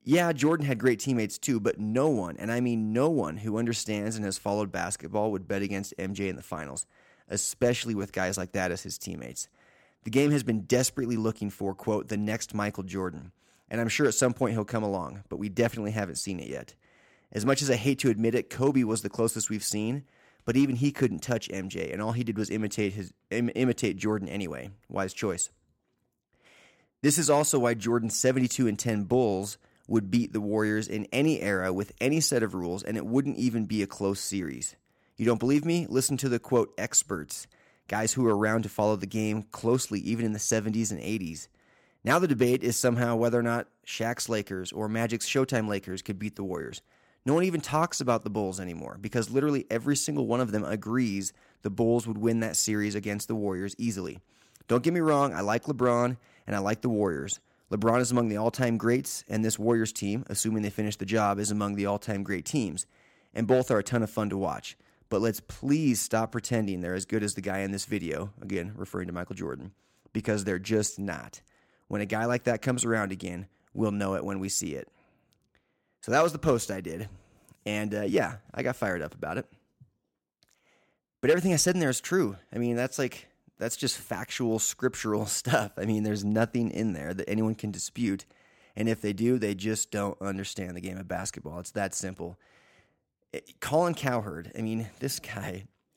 Yeah, Jordan had great teammates too, but no one, and I mean no one who understands and has followed basketball, would bet against MJ in the finals, especially with guys like that as his teammates. The game has been desperately looking for, quote, the next Michael Jordan. And I'm sure at some point he'll come along, but we definitely haven't seen it yet. As much as I hate to admit it, Kobe was the closest we've seen, but even he couldn't touch MJ, and all he did was imitate his, Im- imitate Jordan anyway. Wise choice. This is also why Jordan's 72 and 10 Bulls would beat the Warriors in any era with any set of rules, and it wouldn't even be a close series. You don't believe me? Listen to the quote experts, guys who were around to follow the game closely, even in the 70s and 80s. Now, the debate is somehow whether or not Shaq's Lakers or Magic's Showtime Lakers could beat the Warriors. No one even talks about the Bulls anymore because literally every single one of them agrees the Bulls would win that series against the Warriors easily. Don't get me wrong, I like LeBron and I like the Warriors. LeBron is among the all time greats, and this Warriors team, assuming they finish the job, is among the all time great teams. And both are a ton of fun to watch. But let's please stop pretending they're as good as the guy in this video, again, referring to Michael Jordan, because they're just not. When a guy like that comes around again, we'll know it when we see it. So that was the post I did, and uh, yeah, I got fired up about it. But everything I said in there is true. I mean, that's like that's just factual, scriptural stuff. I mean, there's nothing in there that anyone can dispute, and if they do, they just don't understand the game of basketball. It's that simple. Colin Cowherd, I mean, this guy,